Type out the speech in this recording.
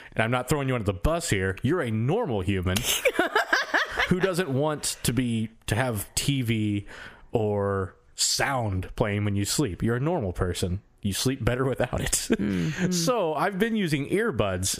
and I'm not throwing you under the bus here, you're a normal human who doesn't want to be to have TV or sound playing when you sleep. You're a normal person. You sleep better without it. mm-hmm. So I've been using earbuds